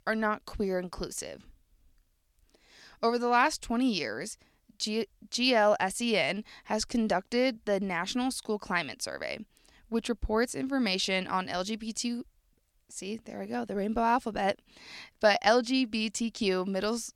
are not queer inclusive. Over the last 20 years, G- GLSEN has conducted the National School Climate Survey, which reports information on LGBTQ, see there we go, the rainbow alphabet, but LGBTQ middle,